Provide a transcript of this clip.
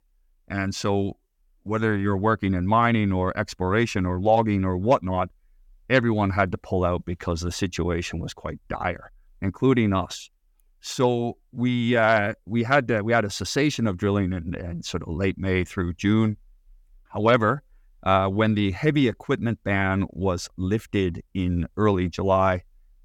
And so whether you're working in mining or exploration or logging or whatnot, Everyone had to pull out because the situation was quite dire, including us. So we uh, we had to, we had a cessation of drilling in, in sort of late May through June. However, uh, when the heavy equipment ban was lifted in early July,